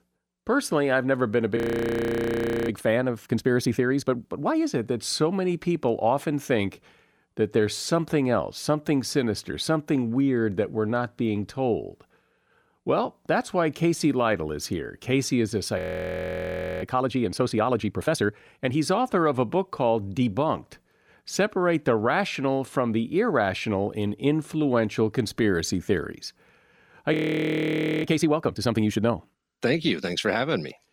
Personally, I've never been a big fan of conspiracy theories, but, but why is it that so many people often think? That there's something else, something sinister, something weird that we're not being told. Well, that's why Casey Lytle is here. Casey is a psychology and sociology professor, and he's author of a book called Debunked Separate the Rational from the Irrational in Influential Conspiracy Theories. Hi, Casey. Welcome to Something You Should Know. Thank you. Thanks for having me.